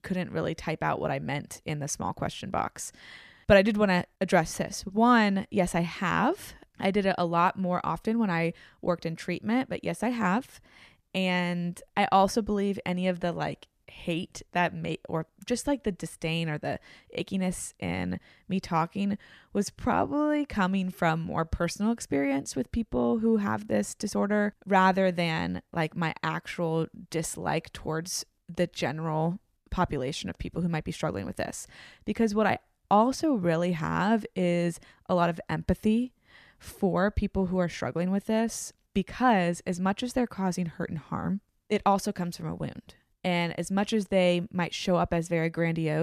couldn't really type out what i meant in the small question box but i did want to address this one yes i have i did it a lot more often when i worked in treatment but yes i have and i also believe any of the like Hate that may or just like the disdain or the ickiness in me talking was probably coming from more personal experience with people who have this disorder rather than like my actual dislike towards the general population of people who might be struggling with this. Because what I also really have is a lot of empathy for people who are struggling with this, because as much as they're causing hurt and harm, it also comes from a wound. And as much as they might show up as very